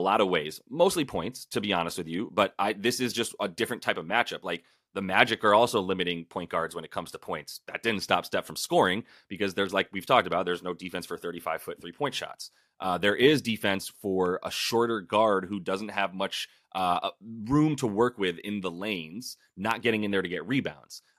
lot of ways, mostly points, to be honest with you. But I this is just a different type of matchup. Like the magic are also limiting point guards when it comes to points that didn't stop steph from scoring because there's like we've talked about there's no defense for 35 foot three point shots uh, there is defense for a shorter guard who doesn't have much uh, room to work with in the lanes not getting in there to get rebounds